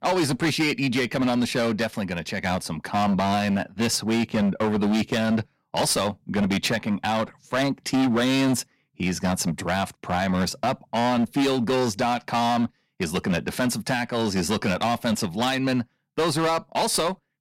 Always appreciate EJ coming on the show. Definitely going to check out some Combine this week and over the weekend. Also going to be checking out Frank T. Raines. He's got some draft primers up on fieldgoals.com. He's looking at defensive tackles, he's looking at offensive linemen. Those are up. Also,